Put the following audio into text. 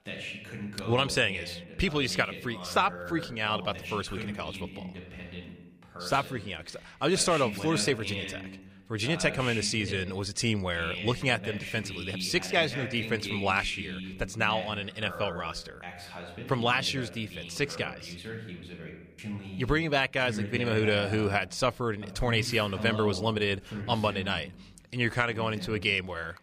what I'm saying is, people just got to freak, Stop freaking out about the first week of college football. Stop freaking out. I'll just start off. Florida State, Virginia Tech. Virginia Tech coming in the season was a team where, looking at them defensively, they have six guys in their defense from last year. That's now on an NFL roster from last year's defense. Six guys. You're bringing back guys like Vinnie Mahuda, who had suffered and torn ACL in November, was limited on Monday night. And you're kind of going into a game where,